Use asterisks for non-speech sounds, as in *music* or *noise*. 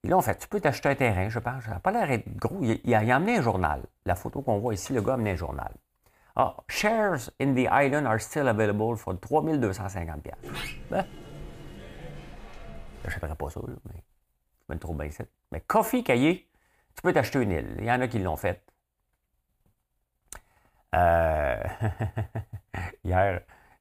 Ils l'ont fait. Tu peux t'acheter un terrain, je pense. Ça n'a pas l'air être gros. Il a, il a amené un journal. La photo qu'on voit ici, le gars a amené un journal. Ah, shares in the island are still available for 3250$. Ben, je sais pas ça, là, mais... Mais, trop bien, mais coffee, cahier, tu peux t'acheter une île. Il y en a qui l'ont faite. Euh, *laughs* hier,